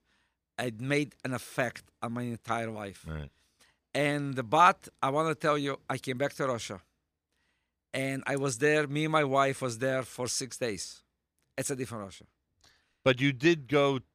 it made an effect on my entire life. Right. And but I want to tell you, I came back to Russia. And I was there. Me and my wife was there for six days. It's a different option. But you did go